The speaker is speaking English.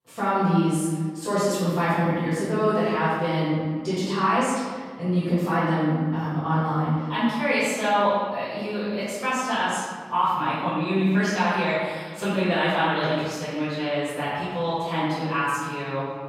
from these sources from 500 years ago that have been digitized and you can find them um, online. I'm curious. So you expressed to us off mic when, we, when you first got here something that I found really interesting, which is that people tend to ask you,